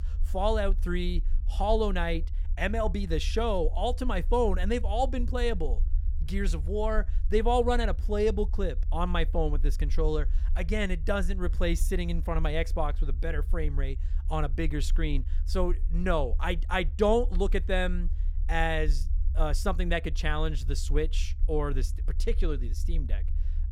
fallout 3 hollow knight mlb the show all to my phone and they've all been playable Gears of War they've all run at a playable clip on my phone with this controller Again it doesn't replace sitting in front of my Xbox with a better frame rate on a bigger screen so no I I don't look at them as uh, something that could challenge the switch or this particularly the Steam deck.